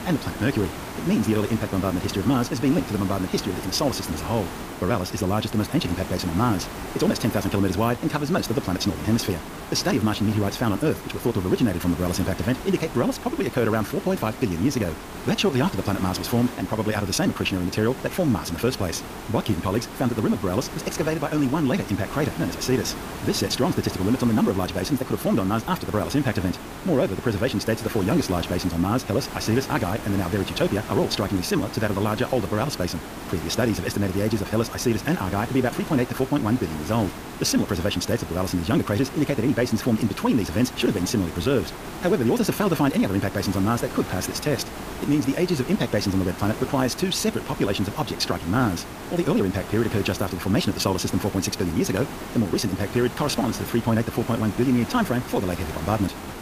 and the planet mercury it means the early impact bombardment history of mars has been linked to the bombardment history of the inner solar system as a whole boralus is the largest and most ancient impact basin on mars it's almost 10000 kilometers wide and covers most of the planet's northern hemisphere a study of Martian meteorites found on Earth which were thought to have originated from the Borealis impact event indicate Borealis probably occurred around 4.5 billion years ago. That's shortly after the planet Mars was formed and probably out of the same accretionary material that formed Mars in the first place. Botke and colleagues found that the rim of Borealis was excavated by only one later impact crater known as Icetus. This sets strong statistical limits on the number of large basins that could have formed on Mars after the Borealis impact event. Moreover, the preservation states of the four youngest large basins on Mars, Hellas, Icetus, Argai, and the now buried Utopia, are all strikingly similar to that of the larger, older Borealis basin. Previous studies have estimated the ages of Hellas, Icetus, and Argai to be about 3.8 to 4.1 billion years old. The similar preservation states of Borealis and these younger craters indicate that any basins formed in between these events should have been similarly preserved. However, the authors have failed to find any other impact basins on Mars that could pass this test. It means the ages of impact basins on the red planet requires two separate populations of objects striking Mars. While the earlier impact period occurred just after the formation of the solar system 4.6 billion years ago, the more recent impact period corresponds to the 3.8 to 4.1 billion year timeframe for the late heavy bombardment.